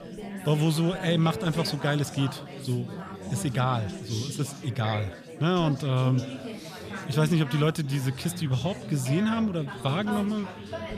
Wo so, ey, macht einfach so geil es geht. So ist egal. So, es ist egal. Ne? Und ähm, ich weiß nicht, ob die Leute diese Kiste überhaupt gesehen haben oder wahrgenommen.